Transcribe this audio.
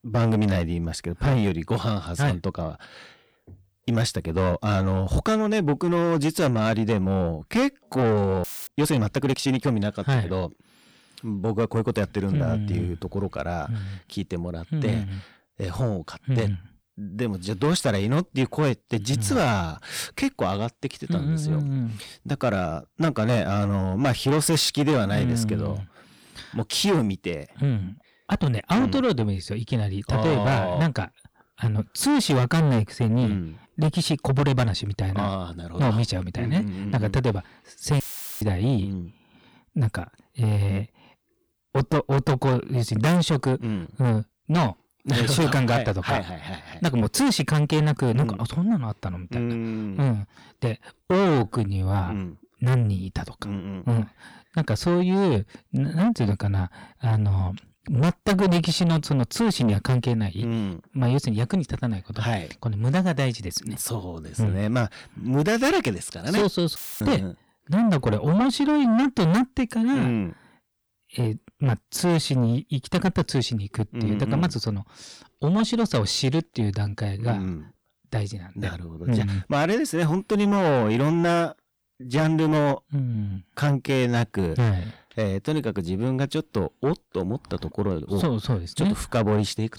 番組内で言いましたけど「パンよりご飯派さん」とかはいましたけど、はい、あの他のね僕の実は周りでも結構要するに全く歴史に興味なかったけど、はい、僕はこういうことやってるんだっていうところから聞いてもらって、うんうん、え本を買って。うんでもじゃあどうしたらいいのっていう声って実は結構上がってきてたんですよ、うんうんうん、だからなんかねあのまあ広瀬式ではないですけど、うんうん、もう木を見て、うん、あとねアウトローでもいいですよ、うん、いきなり例えばあなんかあの通詞わかんないくせに、うん、歴史こぼれ話みたいなのを見ちゃうみたいなねななんか例えば、うんうんう代、うん、なんか、えー、男要すに男色、うんうん、の習慣があったとか。はいはいはいはいなんかもう通信関係なく、なんかそんなのあったのみたいな。うんうん、で、大奥には何人いたとか、うんうんうん、なんかそういう、な,なんていうのかな、あの全く歴史の,その通信には関係ない、うんまあ、要するに役に立たないこと、はい、この無駄が大事ですねそうですね、うん、まあ、無駄だらけですからね。そそそうそ、で、なんだこれ、面白いなとなってから、うん、えまあ、通信に行きたかったら通信に行くっていうだからまずその、うんうん、面白さを知るっていう段階が大事なんであれですね本当にもういろんなジャンルも関係なく、うんはいえー、とにかく自分がちょっとおっと思ったところをちょっと深掘りしていく